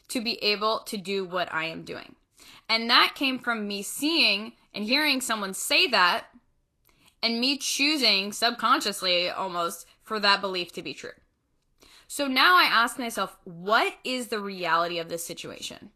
to be able to do what I am doing. And that came from me seeing and hearing someone say that and me choosing subconsciously almost for that belief to be true. So now I ask myself, what is the reality of this situation?